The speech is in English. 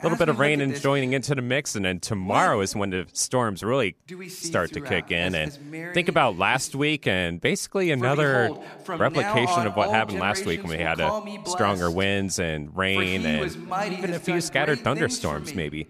little bit of rain and joining into the mix. And then tomorrow is when the storms really start to kick in. And think about last week and basically another replication of what happened last week when we had a stronger winds and rain and even a few scattered thunderstorms, maybe.